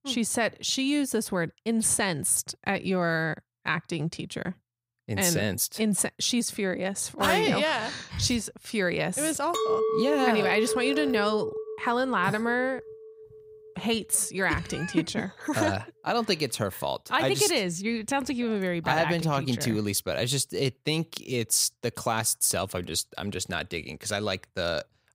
She said... She used this word incensed at your acting teacher. Incensed. And incen- she's furious. Right? Well, you know. Yeah. She's furious. It was awful. Yeah. Anyway, I just want you to know Helen Latimer... hates your acting teacher uh, i don't think it's her fault i think I just, it is you it sounds like you have a very bad i've been talking teacher. to at least but i just i think it's the class itself i'm just i'm just not digging because i like